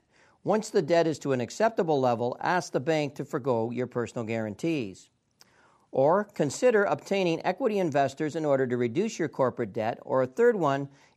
Once the debt is to an acceptable level, ask the bank to forego your personal guarantees. Or consider obtaining equity investors in order to reduce your corporate debt. Or a third one